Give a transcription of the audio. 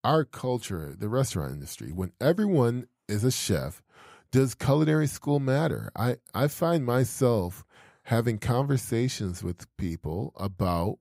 our culture, the restaurant industry. When everyone is a chef, does culinary school matter? I, I find myself having conversations with people about